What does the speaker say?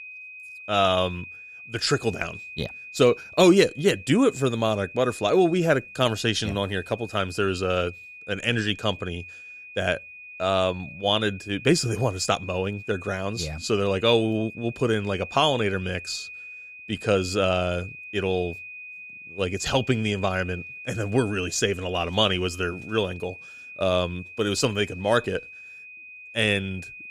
um, the trickle down. Yeah. So, oh yeah, yeah. Do it for the monarch butterfly. Well, we had a conversation yeah. on here a couple of times. There was a an energy company that um wanted to basically they wanted to stop mowing their grounds. Yeah. So they're like, oh, we'll, we'll put in like a pollinator mix because uh it'll like it's helping the environment, and then we're really saving a lot of money. Was their real angle? Um, but it was something they could market and